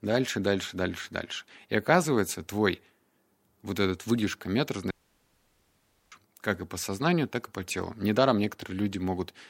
дальше, дальше, дальше, дальше. И оказывается, твой вот этот выдержка метр значительно думаешь, как и по сознанию, так и по телу. Недаром некоторые люди могут